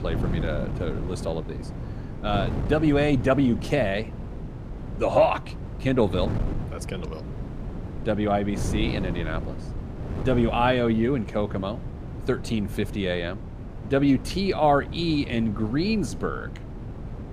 for me to to list all of these, uh, WAWK, the Hawk, Kendallville. That's Kendallville, WIBC in Indianapolis, WIOU in Kokomo, thirteen fifty a.m. WTRE in Greensburg,